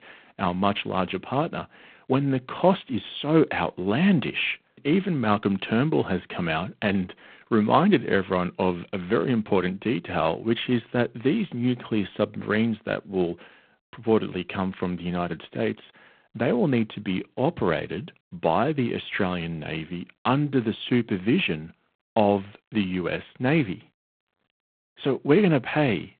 our much larger partner, when the cost is so outlandish, even malcolm turnbull has come out and reminded everyone of a very important detail, which is that these nuclear submarines that will purportedly come from the united states, they will need to be operated by the australian navy under the supervision of the us navy. So, we're going to pay